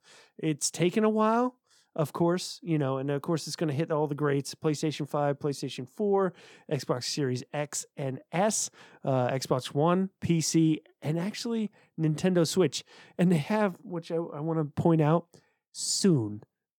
It's taken a while, of course, you know, and of course, it's going to hit all the greats PlayStation 5, PlayStation 4, Xbox Series X and S, uh, Xbox One, PC, and actually Nintendo Switch. And they have, which I, I want to point out, soon